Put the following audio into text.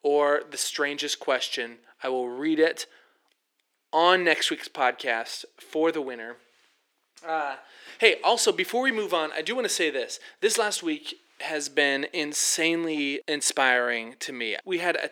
or the strangest question. I will read it on next week's podcast for the winner. Uh, hey, also, before we move on, I do want to say this. This last week, has been insanely inspiring to me. We had a